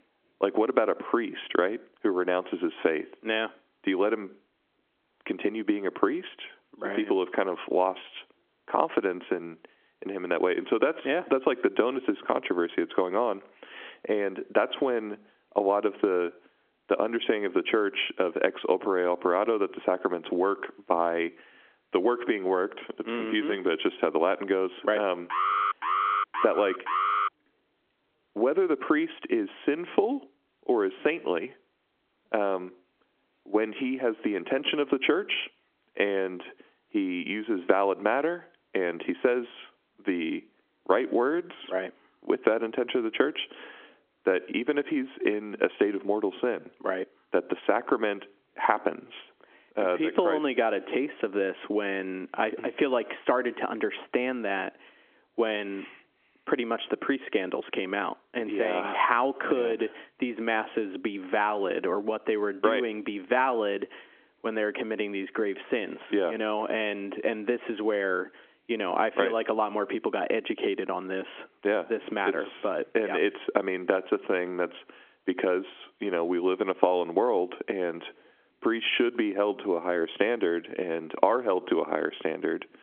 like what about a priest, right? Who renounces his faith? Yeah. Do you let him continue being a priest? Right. People have kind of lost confidence in in him in that way, and so that's yeah. that's like the Donatus controversy that's going on, and that's when a lot of the the understanding of the church of ex opere operato that the sacraments work by the work being worked. It's mm-hmm. confusing, but it's just how the Latin goes. Right. Um, that like whether the priest is sinful or is saintly. Um, when he has the intention of the church, and he uses valid matter, and he says the right words right. with that intention of the church, that even if he's in a state of mortal sin, right. that the sacrament happens. Uh, people only got a taste of this when I, I feel like started to understand that when. Pretty much, the priest scandals came out and yeah. saying, "How could yeah. these masses be valid, or what they were doing right. be valid, when they were committing these grave sins?" Yeah, you know, and and this is where you know I feel right. like a lot more people got educated on this. Yeah. this matter. It's, but, and yeah. it's, I mean, that's a thing that's because you know we live in a fallen world, and priests should be held to a higher standard and are held to a higher standard.